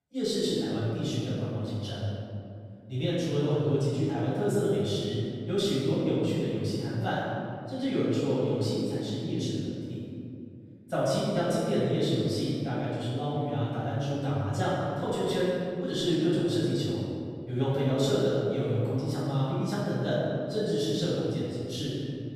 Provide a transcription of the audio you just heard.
夜市是台湾必须的观光行程。里面除了有很多极具台湾特色的美食，有许多有趣的游戏摊贩，甚至有人说游戏才是夜市的本体。早期比较经典的夜市游戏，大概就是捞鱼啊、打弹珠、打麻将、套圈圈，或者是各种射气球，有用飞镖射的，也有用空气枪啊、BB 枪等等，甚至是射弓箭的形式